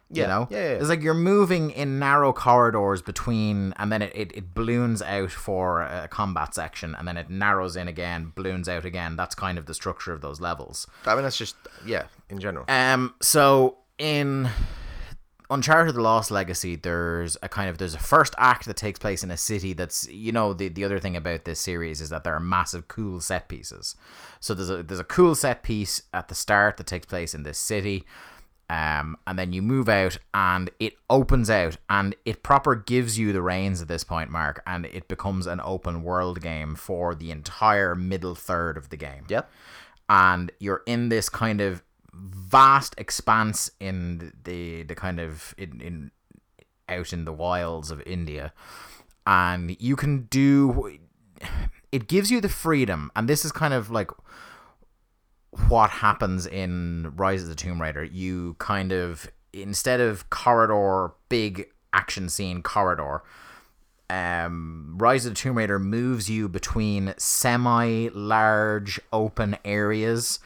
Yeah. You know? Yeah, yeah, yeah. It's like you're moving in narrow corridors between and then it, it, it balloons out for a combat section and then it narrows in again, balloons out again. That's kind of the structure of those levels. I mean that's just yeah, in general. Um so in Uncharted the Lost Legacy, there's a kind of there's a first act that takes place in a city that's you know, the, the other thing about this series is that there are massive cool set pieces. So there's a there's a cool set piece at the start that takes place in this city. Um, and then you move out and it opens out and it proper gives you the reins at this point, Mark, and it becomes an open world game for the entire middle third of the game. Yep. And you're in this kind of vast expanse in the the, the kind of in, in out in the wilds of India. And you can do it gives you the freedom, and this is kind of like what happens in Rise of the Tomb Raider. You kind of instead of corridor, big action scene corridor, um, Rise of the Tomb Raider moves you between semi large open areas